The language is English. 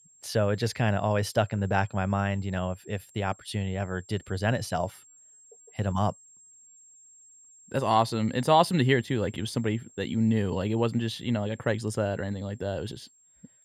so it just kind of always stuck in the back of my mind. You know, if, if the opportunity ever did present itself, hit him up. That's awesome, it's awesome to hear too. Like, it was somebody that you knew, like, it wasn't just you know, like a Craigslist ad or anything like that. It was just,